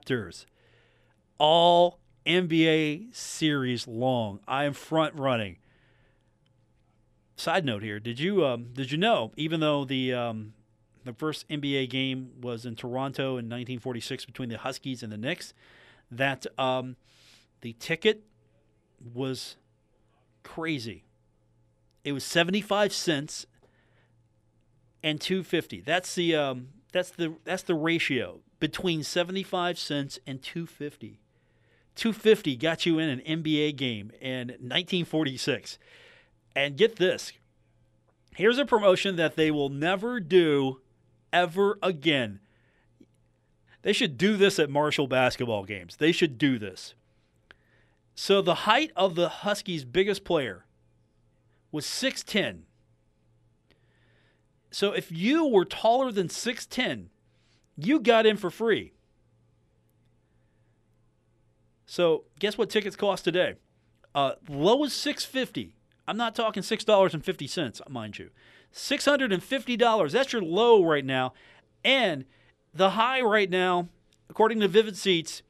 all NBA series long. I am front running. Side note here: Did you um, did you know? Even though the um, the first NBA game was in Toronto in 1946 between the Huskies and the Knicks, that um, the ticket was crazy it was 75 cents and 250 that's the um, that's the that's the ratio between 75 cents and 250 250 got you in an nba game in 1946 and get this here's a promotion that they will never do ever again they should do this at marshall basketball games they should do this so the height of the Huskies' biggest player was six ten. So if you were taller than six ten, you got in for free. So guess what tickets cost today? Uh, low is six fifty. I'm not talking six dollars and fifty cents, mind you. Six hundred and fifty dollars. That's your low right now, and the high right now, according to Vivid Seats,